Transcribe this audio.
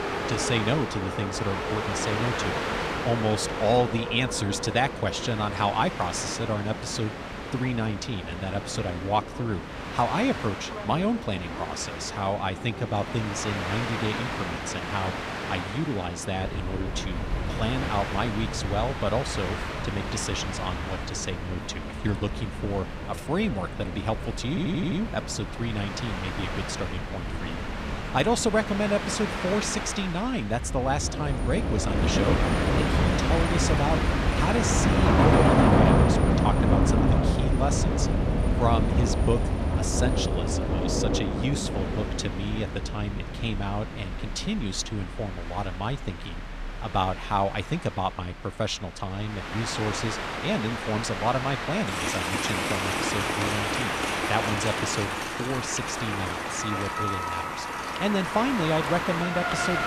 to say no to the things that are important to say no to. Almost all the answers to that question on how I process it are in episode 319 and that episode I walk through how I approach my own planning process how I think about things in 90 day increments and how I utilize that in order to Plan out my weeks well, but also to make decisions on what to say no to. If you're looking for a framework that would be helpful to you, episode 319 may be a good starting point for you. I'd also recommend episode 469. That's the last time Greg was on the show, and he told us about how to see what really matters. We talked about some of the key lessons from his book, Essentialism. It was such a useful book to me at the time it came out and continues to inform a lot of my thinking. About how I think about my professional time and resources and informs a lot of my planning, as I mentioned from episode 319. That one's episode 469. See what really matters. And then finally, I'd recommend episode